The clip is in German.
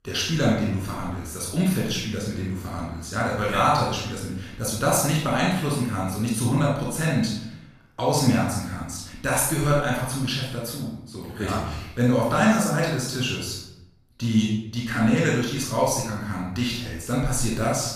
der Spieler, mit dem du verhandelst, das Umfeld des Spielers, mit dem du verhandelst, ja, der Berater ja. des Spielers, dass du das nicht beeinflussen kannst und nicht zu 100 Prozent ausmerzen kannst, das gehört einfach zum Geschäft dazu. So, richtig. Ja? Wenn du auf deiner Seite des Tisches die, die Kanäle, durch die es raussickern kann, dicht hältst, dann passiert das,